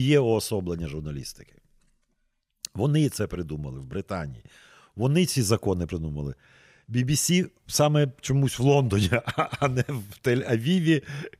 є особлення журналістики. Вони це придумали в Британії. Вони ці закони придумали. BBC саме чомусь в Лондоні, а не в Тель Авіві,